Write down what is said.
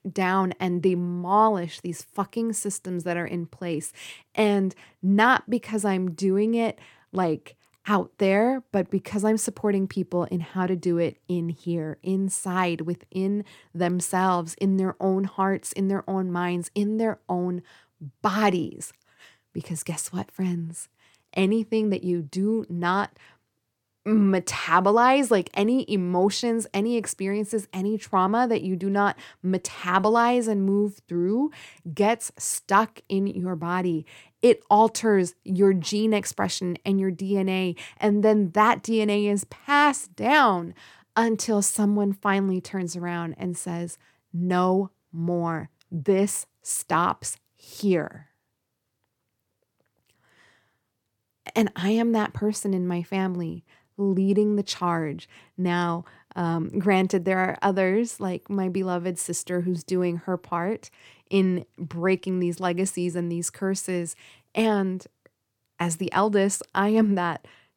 down and demolish these fucking systems that are in place. And not because I'm doing it like. Out there, but because I'm supporting people in how to do it in here, inside, within themselves, in their own hearts, in their own minds, in their own bodies. Because guess what, friends? Anything that you do not metabolize, like any emotions, any experiences, any trauma that you do not metabolize and move through, gets stuck in your body. It alters your gene expression and your DNA. And then that DNA is passed down until someone finally turns around and says, No more. This stops here. And I am that person in my family leading the charge. Now, um, granted, there are others like my beloved sister who's doing her part. In breaking these legacies and these curses. And as the eldest, I am that